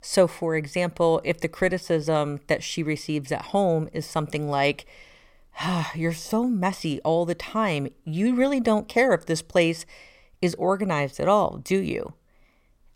so, for example, if the criticism that she receives at home is something like, oh, You're so messy all the time, you really don't care if this place is organized at all, do you?